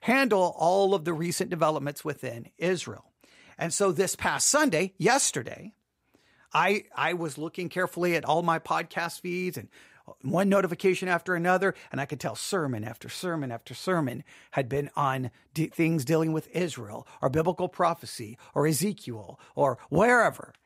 handle all of the recent developments within Israel and so this past Sunday yesterday I, I was looking carefully at all my podcast feeds and one notification after another. And I could tell sermon after sermon after sermon had been on d- things dealing with Israel or biblical prophecy or Ezekiel or wherever.